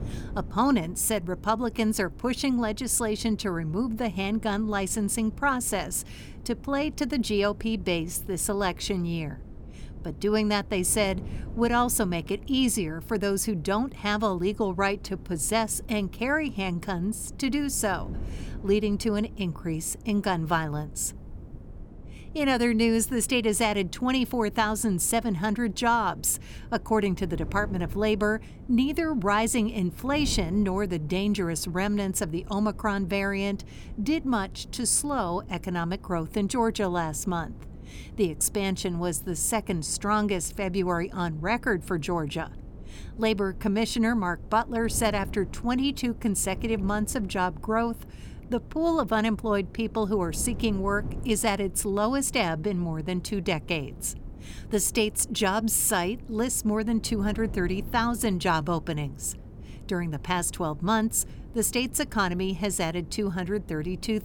Opponents said Republicans are pushing legislation to remove the handgun licensing process to play to the GOP base this election year. But doing that, they said, would also make it easier for those who don't have a legal right to possess and carry handguns to do so, leading to an increase in gun violence. In other news, the state has added 24,700 jobs. According to the Department of Labor, neither rising inflation nor the dangerous remnants of the Omicron variant did much to slow economic growth in Georgia last month. The expansion was the second strongest February on record for Georgia. Labor Commissioner Mark Butler said after 22 consecutive months of job growth, the pool of unemployed people who are seeking work is at its lowest ebb in more than two decades. The state's jobs site lists more than 230,000 job openings. During the past 12 months, the state's economy has added